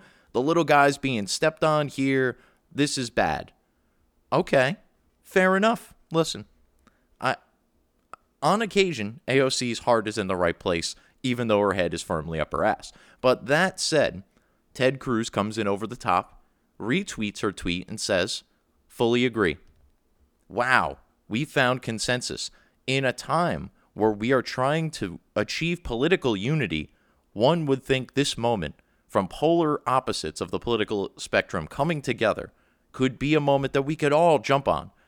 the little guy's being stepped on here this is bad okay fair enough listen i on occasion aoc's heart is in the right place even though her head is firmly up her ass but that said ted cruz comes in over the top retweets her tweet and says fully agree. wow we found consensus in a time where we are trying to achieve political unity one would think this moment. From polar opposites of the political spectrum coming together could be a moment that we could all jump on